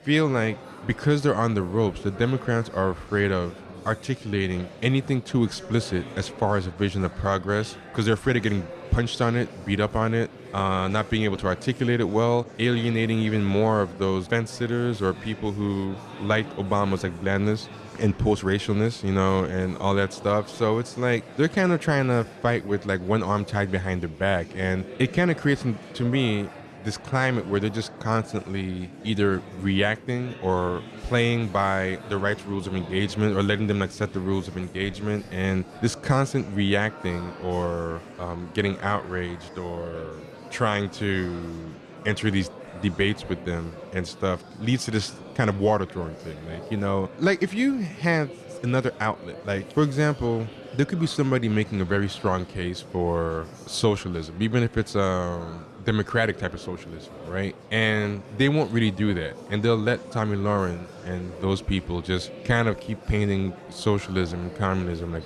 feel like because they're on the ropes the democrats are afraid of articulating anything too explicit as far as a vision of progress because they're afraid of getting punched on it beat up on it uh not being able to articulate it well alienating even more of those fence sitters or people who liked obama's like blandness and post-racialness you know and all that stuff so it's like they're kind of trying to fight with like one arm tied behind their back and it kind of creates to me this climate where they're just constantly either reacting or playing by the right rules of engagement or letting them like set the rules of engagement and this constant reacting or um, getting outraged or trying to enter these Debates with them and stuff leads to this kind of water throwing thing. Like, you know, like if you had another outlet, like, for example, there could be somebody making a very strong case for socialism even if it's a democratic type of socialism right and they won't really do that and they'll let tommy lauren and those people just kind of keep painting socialism and communism